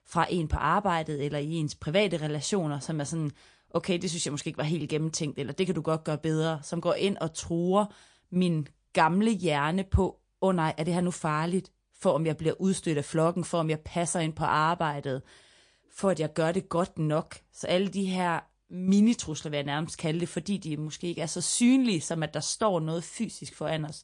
fra en på arbejdet eller i ens private relationer, som er sådan, okay, det synes jeg måske ikke var helt gennemtænkt, eller det kan du godt gøre bedre, som går ind og truer min gamle hjerne på, åh oh nej, er det her nu farligt for, om jeg bliver udstødt af flokken, for om jeg passer ind på arbejdet, for at jeg gør det godt nok. Så alle de her minitrusler, vil jeg nærmest kalde det, fordi de måske ikke er så synlige, som at der står noget fysisk foran os,